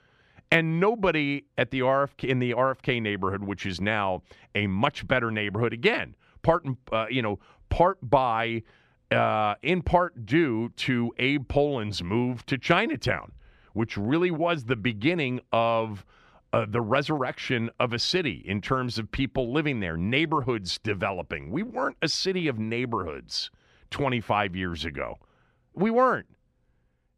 And nobody at the RFK, in the RFK neighborhood, which is now a much better neighborhood again, part uh, you know, Part by, uh, in part due to Abe Poland's move to Chinatown, which really was the beginning of uh, the resurrection of a city in terms of people living there, neighborhoods developing. We weren't a city of neighborhoods 25 years ago. We weren't.